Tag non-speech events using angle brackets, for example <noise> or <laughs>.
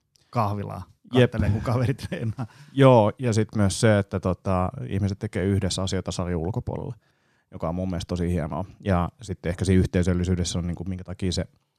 kahvilaan, kattelen, kun kaveri treenaa. <laughs> Joo, ja sitten myös se, että tota, ihmiset tekee yhdessä asioita sali ulkopuolella, joka on mun mielestä tosi hienoa. Ja sitten ehkä siinä yhteisöllisyydessä, on niinku, minkä takia se